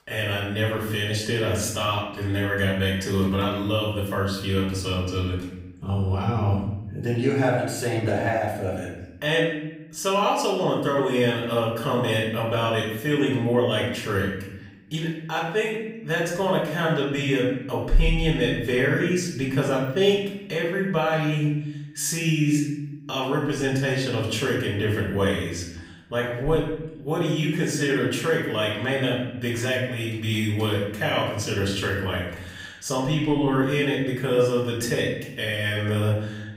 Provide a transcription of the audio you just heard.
and I never finished it. I stopped and never got back to it, but I love the first few episodes of it. Oh, wow. Then you haven't seen the half of it. And so I also want to throw in a comment about it feeling more like Trick. I think that's going to kind of be an opinion that varies because I think everybody sees a representation of Trick in different ways. Like what? What do you consider a trick? Like may not exactly be what Cal considers trick. Like some people are in it because of the tech and